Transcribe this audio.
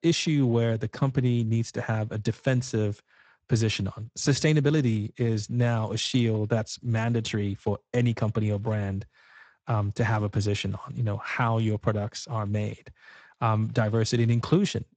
issue where the company needs to have a defensive position on. Sustainability is now a shield that's mandatory for any company or brand um, to have a position on, you know, how your products are made. Um, diversity and inclusion